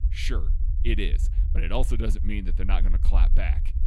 Sure, it is, but it also doesn't mean that they're not gonna clap back